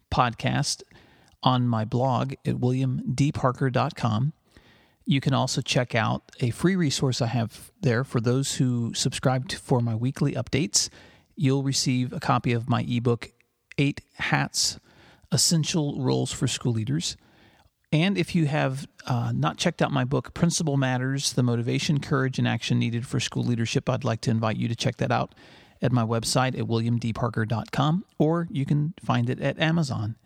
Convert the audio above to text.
podcast on my blog at williamdparker.com. You can also check out a free resource I have there for those who subscribe for my weekly updates. You'll receive a copy of my ebook, Eight Hats. Essential roles for school leaders. And if you have uh, not checked out my book, Principal Matters The Motivation, Courage, and Action Needed for School Leadership, I'd like to invite you to check that out at my website at williamdparker.com or you can find it at Amazon.